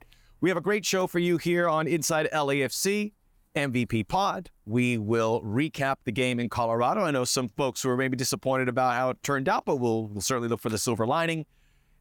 We have a great show for you here on Inside LaFC MVP Pod. We will recap the game in Colorado. I know some folks who are maybe disappointed about how it turned out, but we'll, we'll certainly look for the silver lining